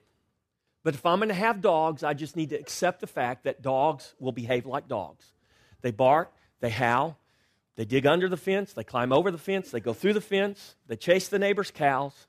but if i'm going to have dogs i just need to accept the fact that dogs will behave like dogs they bark they howl they dig under the fence they climb over the fence they go through the fence they chase the neighbor's cows